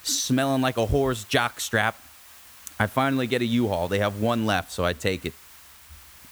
Smelling like a horse jockstrap, I finally get a U-Haul. They have one left, so I take it,